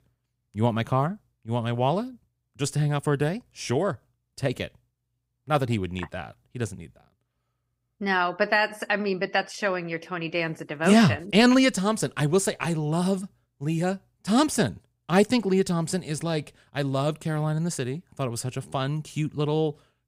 you want my car you want my wallet just to hang out for a day sure take it not that he would need that he doesn't need that no but that's i mean but that's showing your tony danza devotion yeah. and leah thompson i will say i love leah thompson i think leah thompson is like i loved caroline in the city i thought it was such a fun cute little